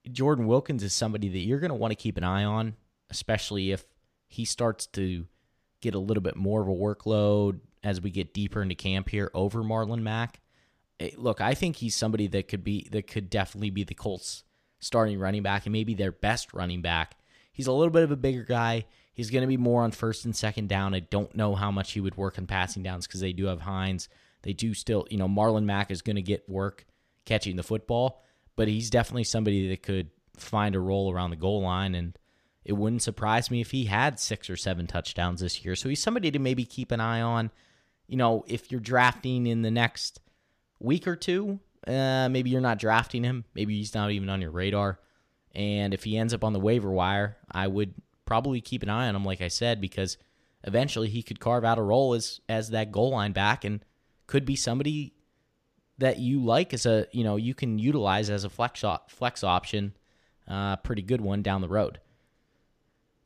Jordan Wilkins is somebody that you're going to want to keep an eye on, especially if he starts to get a little bit more of a workload as we get deeper into camp here. Over Marlon Mack, hey, look, I think he's somebody that could be that could definitely be the Colts' starting running back and maybe their best running back. He's a little bit of a bigger guy. He's going to be more on first and second down. I don't know how much he would work in passing downs because they do have Hines. They do still, you know, Marlon Mack is going to get work catching the football but he's definitely somebody that could find a role around the goal line and it wouldn't surprise me if he had six or seven touchdowns this year so he's somebody to maybe keep an eye on you know if you're drafting in the next week or two uh, maybe you're not drafting him maybe he's not even on your radar and if he ends up on the waiver wire i would probably keep an eye on him like i said because eventually he could carve out a role as as that goal line back and could be somebody that you like as a you know you can utilize as a flex flex option, uh, pretty good one down the road.